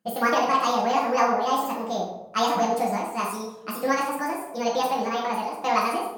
este, me voy a tirar de paracaídas, voy a ir a la Fórmula 1, voy a ir a esto, o sea, como que a ellas apoya mucho eso, ¿sabes? O sea, así, así tú no hagas esas cosas y no le pidas permiso a nadie para hacerlas, pero las haces,